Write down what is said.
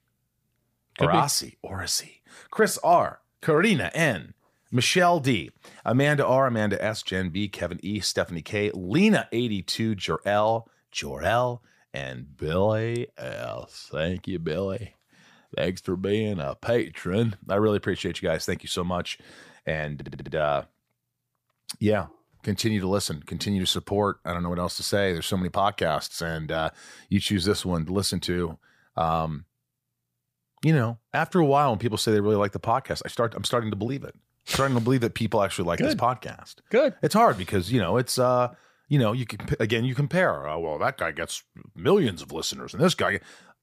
Oracy Oracy. Chris R. Karina N. Michelle D. Amanda R. Amanda S. Jen B. Kevin E. Stephanie K. Lena eighty two Jorrell Jorel and Billy L. Oh, thank you Billy, thanks for being a patron. I really appreciate you guys. Thank you so much and. uh... Yeah, continue to listen, continue to support. I don't know what else to say. There's so many podcasts and uh you choose this one to listen to. Um you know, after a while when people say they really like the podcast, I start I'm starting to believe it. I'm starting to believe that people actually like Good. this podcast. Good. It's hard because, you know, it's uh you know, you can comp- again you compare. Oh, uh, well, that guy gets millions of listeners and this guy gets-